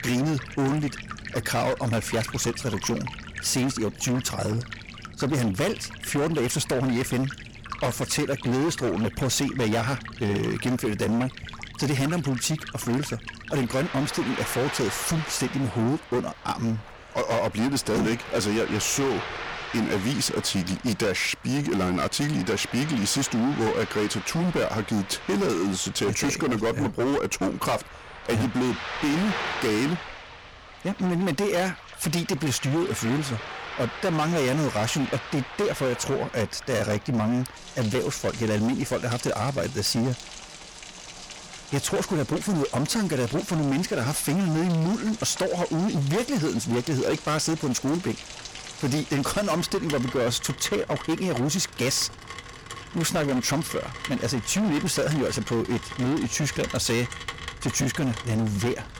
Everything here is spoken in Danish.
grinede hunligt af kravet om 70 procents reduktion senest i år 2030 så bliver han valgt. 14 dage efter står han i FN og fortæller glædestrålende på at se, hvad jeg har øh, gennemført i Danmark. Så det handler om politik og følelser. Og den grønne omstilling er foretaget fuldstændig med hovedet under armen. Og, og bliver det stadigvæk? Altså, jeg, jeg, så en avisartikel i Der Spiegel, eller en artikel i Der Spiegel i sidste uge, hvor Greta Thunberg har givet tilladelse til, at tyskerne godt må bruge atomkraft. at de blevet binde gale. Ja, men, men det er, fordi det bliver styret af følelser. Og der mangler jeg noget rationelt, og det er derfor, jeg tror, at der er rigtig mange erhvervsfolk eller almindelige folk, der har haft et arbejde, der siger, jeg tror sgu, der er brug for noget omtanke, der er brug for nogle mennesker, der har haft fingrene nede i mulden og står herude i virkelighedens virkelighed, og ikke bare sidde på en skolebænk. Fordi den er en grøn omstilling, hvor vi gør os totalt afhængige af russisk gas. Nu snakker vi om Trump før, men altså i 2019 sad han jo altså på et møde i Tyskland og sagde til tyskerne, lad nu være